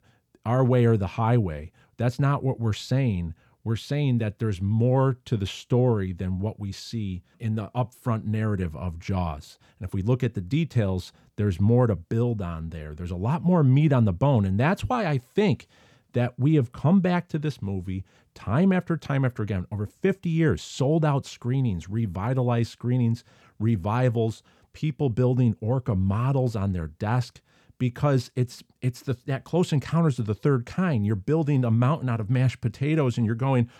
our way or the highway. That's not what we're saying. We're saying that there's more to the story than what we see in the upfront narrative of Jaws. And if we look at the details, there's more to build on there. There's a lot more meat on the bone. And that's why I think that we have come back to this movie time after time after again over 50 years sold out screenings revitalized screenings revivals people building orca models on their desk because it's it's the, that close encounters of the third kind you're building a mountain out of mashed potatoes and you're going